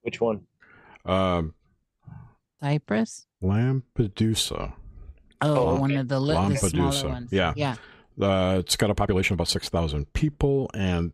which one um Cyprus? Lampedusa. Oh, oh one okay. of the, li- the smaller ones. Lampedusa. Yeah. yeah. Uh, it's got a population of about 6,000 people. And